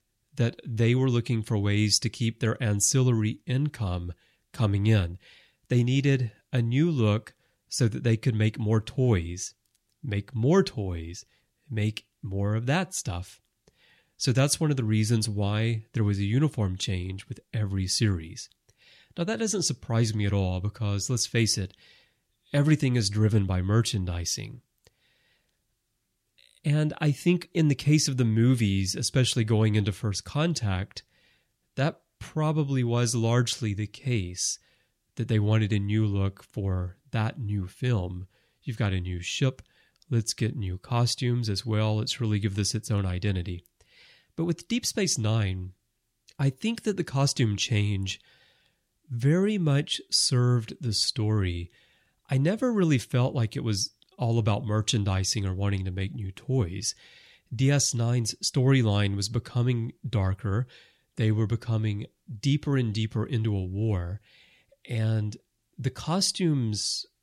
that they were looking for ways to keep their ancillary income coming in. They needed a new look so that they could make more toys, make more toys, make more of that stuff. So that's one of the reasons why there was a uniform change with every series. Now, that doesn't surprise me at all because, let's face it, everything is driven by merchandising. And I think in the case of the movies, especially going into First Contact, that probably was largely the case that they wanted a new look for that new film. You've got a new ship. Let's get new costumes as well. Let's really give this its own identity. But with Deep Space Nine, I think that the costume change very much served the story. I never really felt like it was all about merchandising or wanting to make new toys DS9's storyline was becoming darker they were becoming deeper and deeper into a war and the costumes